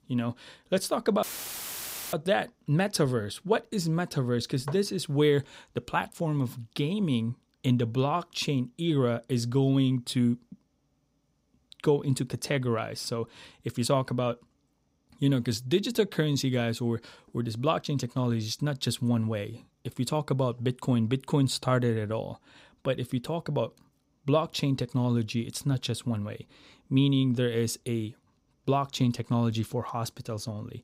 you know. Let's talk about that. Metaverse. What is metaverse? Because this is where the platform of gaming in the blockchain era is going to go into categorize. So if you talk about, you know, because digital currency guys or, or this blockchain technology is not just one way. If you talk about Bitcoin, Bitcoin started it all. But if you talk about Blockchain technology, it's not just one way, meaning there is a blockchain technology for hospitals only.